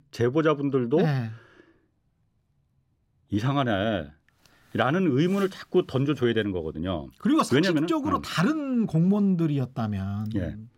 제보자분들도 네. 이상하네. 라는 의문을 자꾸 던져줘야 되는 거거든요. 그리고 사실적으로 네. 다른 공무원들이었다면 예.